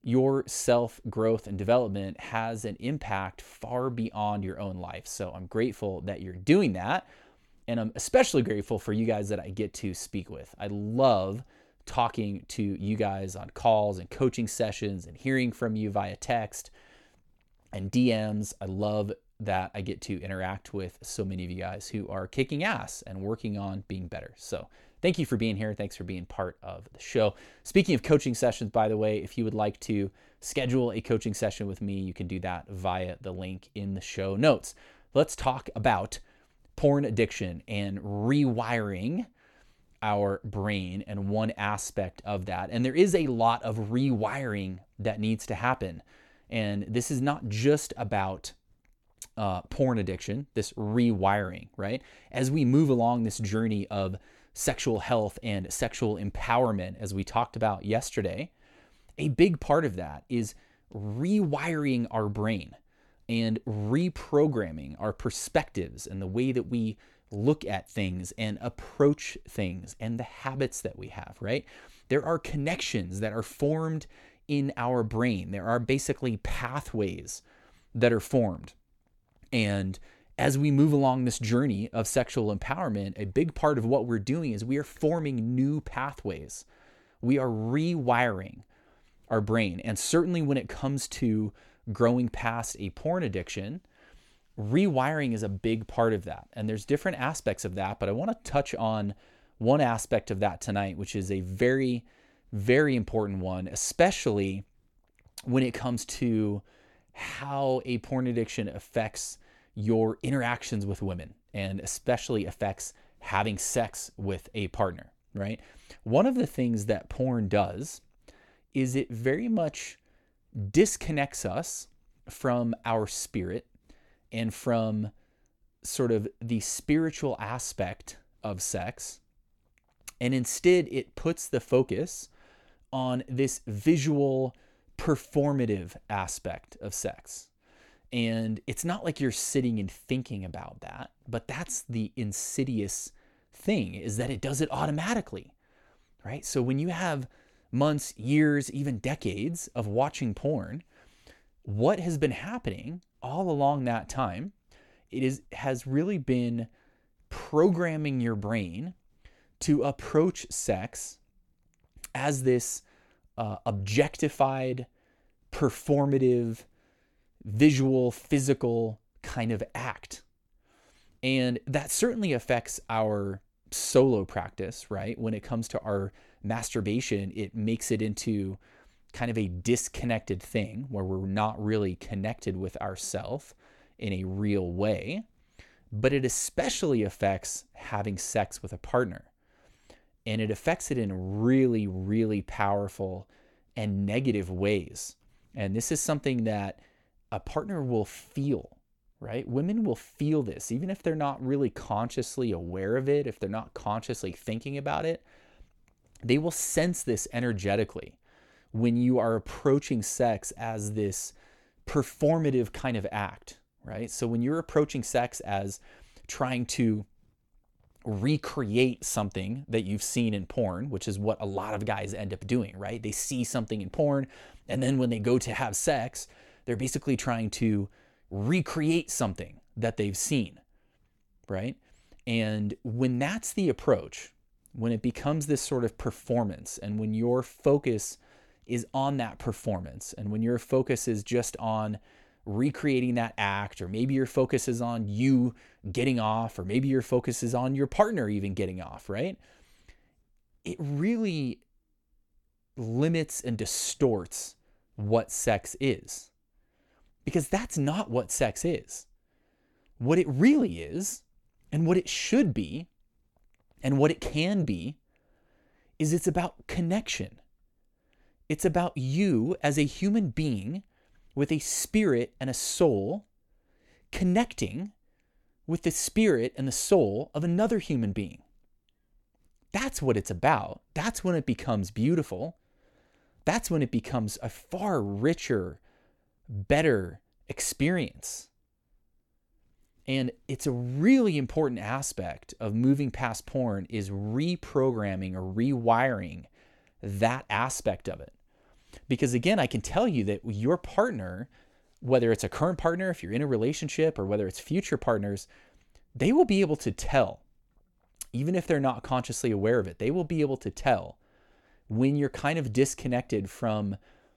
Your self growth and development has an impact far beyond your own life. So I'm grateful that you're doing that. And I'm especially grateful for you guys that I get to speak with. I love talking to you guys on calls and coaching sessions and hearing from you via text and DMs. I love. That I get to interact with so many of you guys who are kicking ass and working on being better. So, thank you for being here. Thanks for being part of the show. Speaking of coaching sessions, by the way, if you would like to schedule a coaching session with me, you can do that via the link in the show notes. Let's talk about porn addiction and rewiring our brain and one aspect of that. And there is a lot of rewiring that needs to happen. And this is not just about. Uh, porn addiction, this rewiring, right? As we move along this journey of sexual health and sexual empowerment, as we talked about yesterday, a big part of that is rewiring our brain and reprogramming our perspectives and the way that we look at things and approach things and the habits that we have, right? There are connections that are formed in our brain, there are basically pathways that are formed. And as we move along this journey of sexual empowerment, a big part of what we're doing is we are forming new pathways. We are rewiring our brain. And certainly when it comes to growing past a porn addiction, rewiring is a big part of that. And there's different aspects of that, but I want to touch on one aspect of that tonight, which is a very, very important one, especially when it comes to. How a porn addiction affects your interactions with women and especially affects having sex with a partner, right? One of the things that porn does is it very much disconnects us from our spirit and from sort of the spiritual aspect of sex, and instead it puts the focus on this visual performative aspect of sex. And it's not like you're sitting and thinking about that, but that's the insidious thing is that it does it automatically. Right? So when you have months, years, even decades of watching porn, what has been happening all along that time, it is has really been programming your brain to approach sex as this uh, objectified performative visual physical kind of act and that certainly affects our solo practice right when it comes to our masturbation it makes it into kind of a disconnected thing where we're not really connected with ourself in a real way but it especially affects having sex with a partner and it affects it in really, really powerful and negative ways. And this is something that a partner will feel, right? Women will feel this, even if they're not really consciously aware of it, if they're not consciously thinking about it, they will sense this energetically when you are approaching sex as this performative kind of act, right? So when you're approaching sex as trying to, Recreate something that you've seen in porn, which is what a lot of guys end up doing, right? They see something in porn, and then when they go to have sex, they're basically trying to recreate something that they've seen, right? And when that's the approach, when it becomes this sort of performance, and when your focus is on that performance, and when your focus is just on Recreating that act, or maybe your focus is on you getting off, or maybe your focus is on your partner even getting off, right? It really limits and distorts what sex is. Because that's not what sex is. What it really is, and what it should be, and what it can be, is it's about connection. It's about you as a human being with a spirit and a soul connecting with the spirit and the soul of another human being that's what it's about that's when it becomes beautiful that's when it becomes a far richer better experience and it's a really important aspect of moving past porn is reprogramming or rewiring that aspect of it because again, I can tell you that your partner, whether it's a current partner, if you're in a relationship, or whether it's future partners, they will be able to tell, even if they're not consciously aware of it, they will be able to tell when you're kind of disconnected from